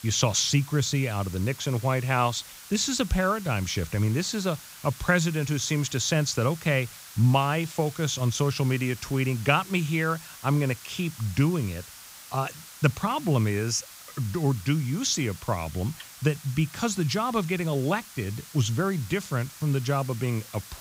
you saw secrecy out of the nixon white house this is a paradigm shift i mean this is a, a president who seems to sense that okay my focus on social media tweeting got me here i'm going to keep doing it uh, the problem is or do you see a problem that because the job of getting elected was very different from the job of being a